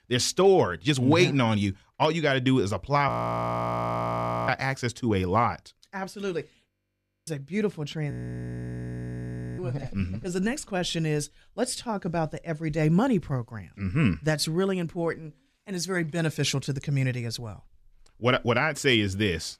they're stored just mm-hmm. waiting on you all you got to do is apply got access to a lot absolutely is a beautiful transition. that. Because mm-hmm. the next question is let's talk about the Everyday Money Program mm-hmm. that's really important and is very beneficial to the community as well. What, what I'd say is this,